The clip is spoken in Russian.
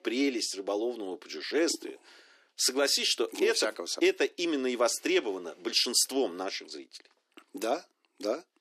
прелесть рыболовного путешествия. Согласись, что это, это именно и востребовано большинством наших зрителей. Да, да,